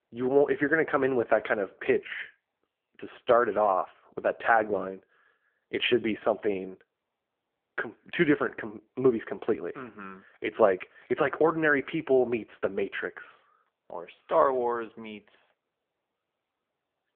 You won't, if you're going to come in with that kind of pitch to start it off with that tagline, it should be something com- two different com- movies completely. Mm-hmm. It's like it's like ordinary people meets the Matrix or Star Wars meets